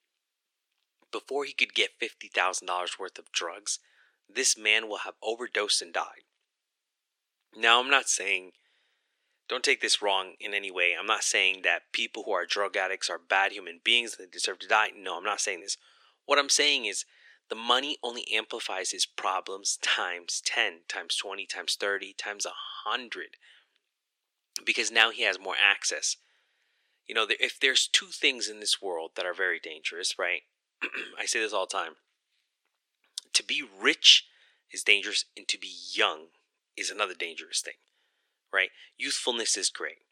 Before he could get $50,000 worth of drugs, this man will have overdosed and died. Now I'm not saying, don't take this wrong in any way, I'm not saying that people who are drug addicts are bad human beings and they deserve to die. No, I'm not saying this. What I'm saying is, the money only amplifies his problems times 10, times 20, times 30, times 100, because now he has more access. You know, if there's two things in this world that are very dangerous, right? I say this all the time to be rich is dangerous, and to be young is another dangerous thing, right? Youthfulness is great.